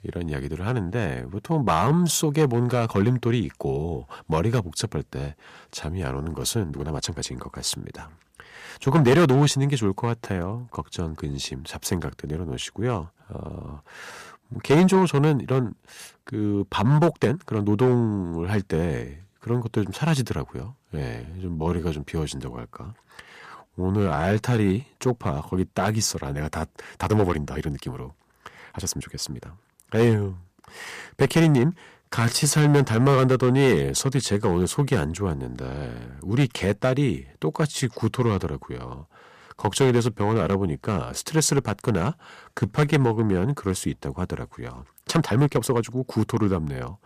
이런 이야기들을 하는데, 보통 마음 속에 뭔가 걸림돌이 있고, 머리가 복잡할 때 잠이 안 오는 것은 누구나 마찬가지인 것 같습니다. 조금 내려놓으시는 게 좋을 것 같아요. 걱정, 근심, 잡생각도 내려놓으시고요. 어, 개인적으로 저는 이런, 그, 반복된 그런 노동을 할 때, 그런 것도 좀 사라지더라고요 예, 네, 좀 머리가 좀 비워진다고 할까 오늘 알타리 쪽파 거기 딱 있어라 내가 다 다듬어버린다 이런 느낌으로 하셨으면 좋겠습니다 에휴. 백혜리님 같이 살면 닮아간다더니 서디 제가 오늘 속이 안 좋았는데 우리 개딸이 똑같이 구토를 하더라고요 걱정이 돼서 병원을 알아보니까 스트레스를 받거나 급하게 먹으면 그럴 수 있다고 하더라고요. 참 닮을 게 없어가지고 구토를 담네요